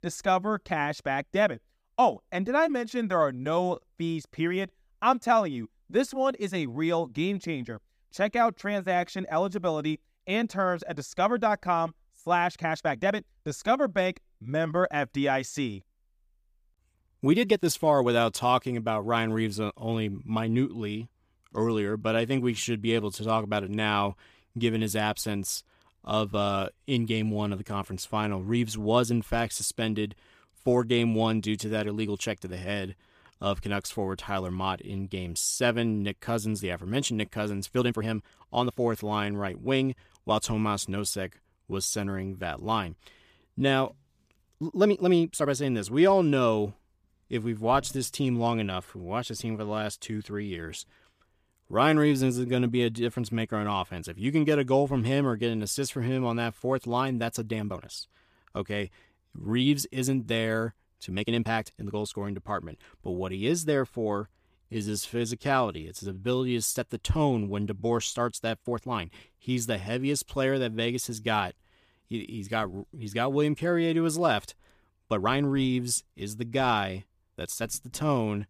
Discover Cashback Debit. Oh, and did I mention there are no fees, period? I'm telling you, this one is a real game changer. Check out transaction eligibility and terms at discover.com cashback debit, Discover Bank member FDIC. We did get this far without talking about Ryan Reeves only minutely earlier, but I think we should be able to talk about it now, given his absence of uh, in Game One of the Conference Final. Reeves was in fact suspended for Game One due to that illegal check to the head of Canucks forward Tyler Mott in Game Seven. Nick Cousins, the aforementioned Nick Cousins, filled in for him on the fourth line right wing. While Tomas Nosek was centering that line. Now, l- let me let me start by saying this. We all know if we've watched this team long enough, if we've watched this team for the last two, three years, Ryan Reeves isn't gonna be a difference maker on offense. If you can get a goal from him or get an assist from him on that fourth line, that's a damn bonus. Okay. Reeves isn't there to make an impact in the goal scoring department. But what he is there for is his physicality? It's his ability to set the tone when DeBoer starts that fourth line. He's the heaviest player that Vegas has got. He, he's got he's got William Carrier to his left, but Ryan Reeves is the guy that sets the tone